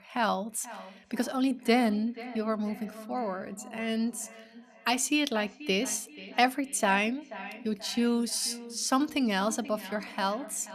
health, because only then you are moving forward. And I see it like this. Every time you choose something else above your health,